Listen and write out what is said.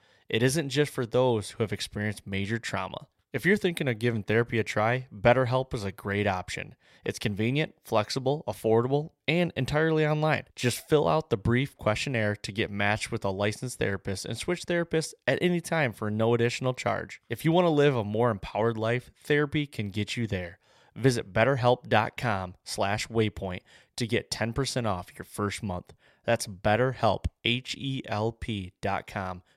It isn't just for those who have experienced major trauma. If you're thinking of giving therapy a try, BetterHelp is a great option. It's convenient, flexible, affordable, and entirely online. Just fill out the brief questionnaire to get matched with a licensed therapist and switch therapists at any time for no additional charge. If you want to live a more empowered life, therapy can get you there. Visit betterhelp.com slash waypoint to get 10% off your first month. That's betterhelp, H E L